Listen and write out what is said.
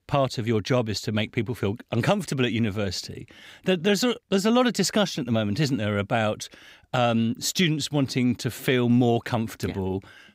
part of your job is to make people feel uncomfortable at university. That there's a there's a lot of discussion at the moment, isn't there, about um, students wanting to feel more comfortable. Yeah.